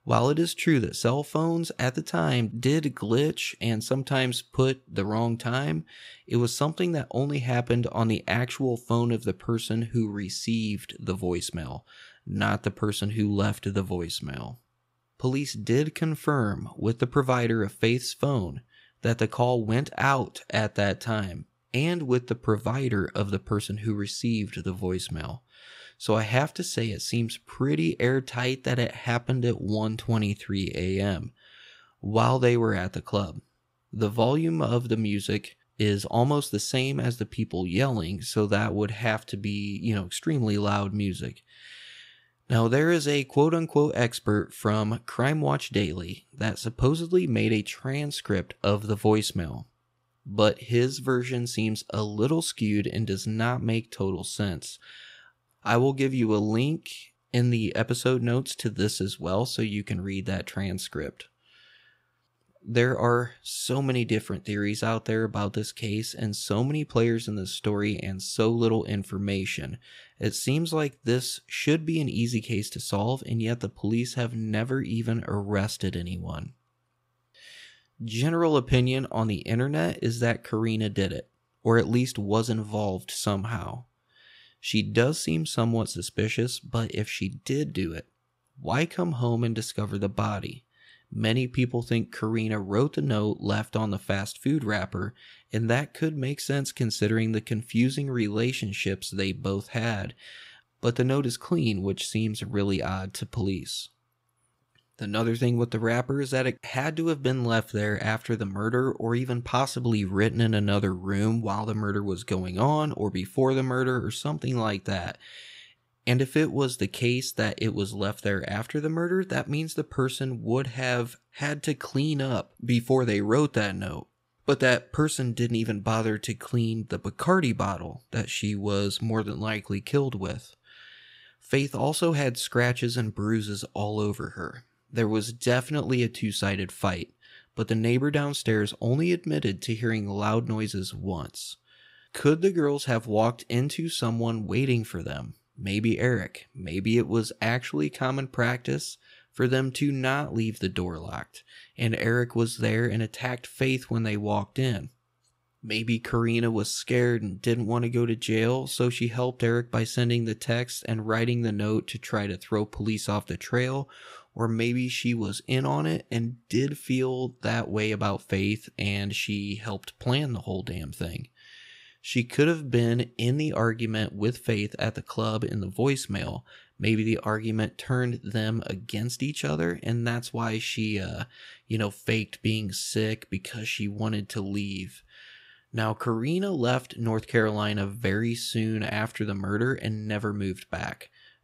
while it is true that cell phones at the time did glitch and sometimes put the wrong time, it was something that only happened on the actual phone of the person who received the voicemail, not the person who left the voicemail. Police did confirm with the provider of Faith's phone that the call went out at that time and with the provider of the person who received the voicemail. So, I have to say it seems pretty airtight that it happened at one twenty three am while they were at the club. The volume of the music is almost the same as the people yelling, so that would have to be you know extremely loud music. Now, there is a quote unquote expert from Crime Watch Daily that supposedly made a transcript of the voicemail, but his version seems a little skewed and does not make total sense. I will give you a link in the episode notes to this as well so you can read that transcript. There are so many different theories out there about this case and so many players in this story and so little information. It seems like this should be an easy case to solve, and yet the police have never even arrested anyone. General opinion on the internet is that Karina did it, or at least was involved somehow. She does seem somewhat suspicious, but if she did do it, why come home and discover the body? Many people think Karina wrote the note left on the fast food wrapper, and that could make sense considering the confusing relationships they both had, but the note is clean, which seems really odd to police. Another thing with the wrapper is that it had to have been left there after the murder or even possibly written in another room while the murder was going on or before the murder or something like that. And if it was the case that it was left there after the murder, that means the person would have had to clean up before they wrote that note. But that person didn't even bother to clean the Bacardi bottle that she was more than likely killed with. Faith also had scratches and bruises all over her. There was definitely a two sided fight, but the neighbor downstairs only admitted to hearing loud noises once. Could the girls have walked into someone waiting for them? Maybe Eric. Maybe it was actually common practice for them to not leave the door locked, and Eric was there and attacked Faith when they walked in. Maybe Karina was scared and didn't want to go to jail, so she helped Eric by sending the text and writing the note to try to throw police off the trail. Or maybe she was in on it and did feel that way about Faith, and she helped plan the whole damn thing. She could have been in the argument with Faith at the club in the voicemail. Maybe the argument turned them against each other, and that's why she, uh, you know, faked being sick because she wanted to leave. Now, Karina left North Carolina very soon after the murder and never moved back.